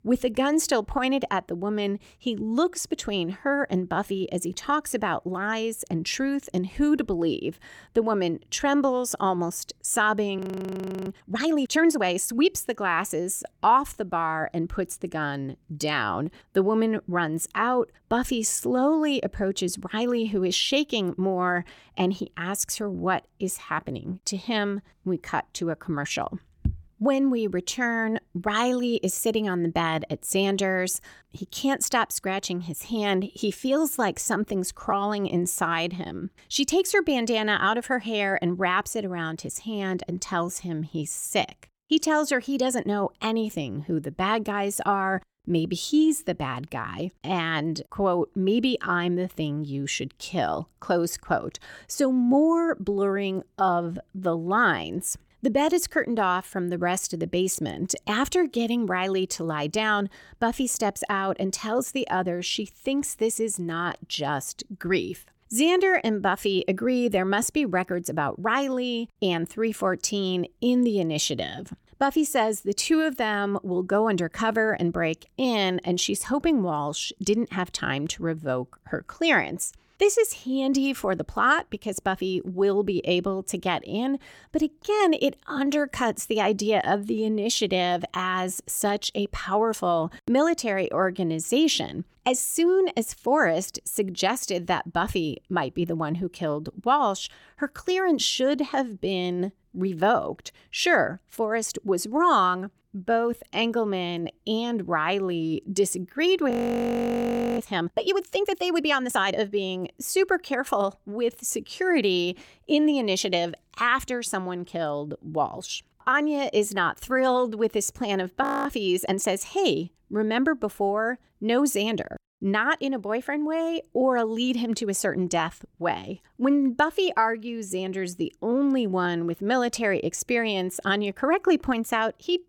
With the gun still pointed at the woman, he looks between her and Buffy as he talks about lies and truth and who to believe. The woman trembles, almost sobbing. Riley turns away, sweeps the glasses off the bar, and puts the gun down. The woman runs out. Buffy slowly approaches Riley, who is shaking more, and he asks her what is happening to him. We cut to a commercial. When we return, Riley is sitting on the bed at Sanders. He can't stop scratching his hand. He feels like something's crawling inside him. She takes her bandana out of her hair and wraps it around his hand and tells him he's sick. He tells her he doesn't know anything who the bad guys are. Maybe he's the bad guy. And, quote, maybe I'm the thing you should kill, close quote. So, more blurring of the lines. The bed is curtained off from the rest of the basement. After getting Riley to lie down, Buffy steps out and tells the others she thinks this is not just grief. Xander and Buffy agree there must be records about Riley and 314 in the initiative. Buffy says the two of them will go undercover and break in, and she's hoping Walsh didn't have time to revoke her clearance. This is handy for the plot because Buffy will be able to get in, but again, it undercuts the idea of the initiative as such a powerful military organization. As soon as Forrest suggested that Buffy might be the one who killed Walsh, her clearance should have been. Revoked. Sure, Forrest was wrong. Both Engelman and Riley disagreed with him, but you would think that they would be on the side of being super careful with security in the initiative after someone killed Walsh. Anya is not thrilled with this plan of Buffy's and says, Hey, remember before? No Xander. Not in a boyfriend way or a lead him to a certain death way. When Buffy argues Xander's the only one with military experience, Anya correctly points out he